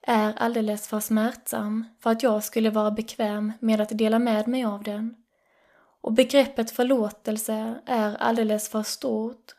är alldeles för smärtsam för att jag skulle vara bekväm med att dela med mig av den. Och begreppet förlåtelse är alldeles för stort